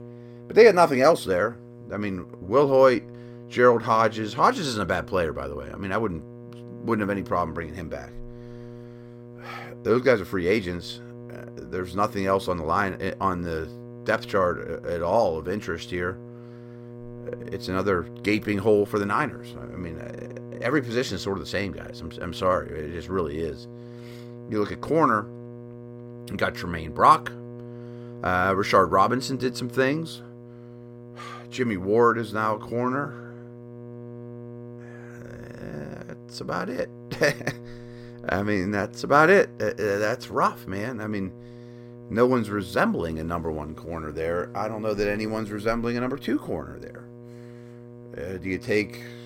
But they had nothing else there. I mean, Will Hoyt, Gerald Hodges. Hodges isn't a bad player, by the way. I mean, I wouldn't. Wouldn't have any problem bringing him back. Those guys are free agents. There's nothing else on the line on the depth chart at all of interest here. It's another gaping hole for the Niners. I mean, every position is sort of the same, guys. I'm I'm sorry, it just really is. You look at corner. You got Tremaine Brock, uh, Richard Robinson did some things. Jimmy Ward is now a corner. That's about it. I mean, that's about it. That's rough, man. I mean, no one's resembling a number one corner there. I don't know that anyone's resembling a number two corner there. Uh, do you take,